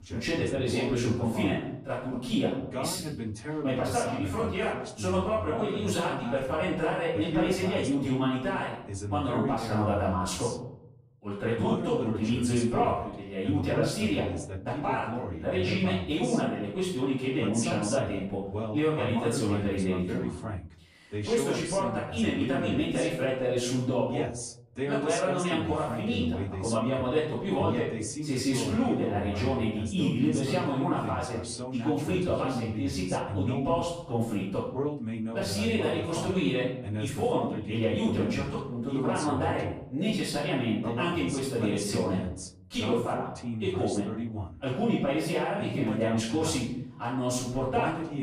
succede per esempio sul confine tra Turchia e Siria. Ma i passaggi di frontiera sono proprio quelli usati per far entrare nel paese gli aiuti umanitari, quando non passano da Damasco. Oltretutto, l'utilizzo improprio degli aiuti alla Siria da parte del regime è una delle questioni che denunciano da tempo le organizzazioni per i diritti umani. Questo ci porta inevitabilmente a riflettere sul dopo. La guerra non è ancora finita, ma come abbiamo detto più volte, se si esclude la regione di Idlib, siamo in una fase di conflitto a bassa intensità o di post-conflitto. La Siria è da ricostruire. I fondi e gli aiuti a un certo punto dovranno andare necessariamente anche in questa direzione. Chi lo farà e come? Alcuni paesi arabi che negli anni scorsi hanno supportato